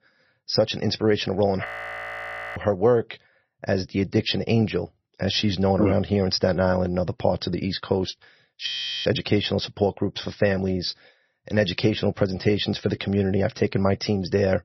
such an inspirational role in through her work, as the addiction angel, as she's known mm. around here in staten island and other parts of the east coast, she educational support groups for families and educational presentations for the community. i've taken my teams there.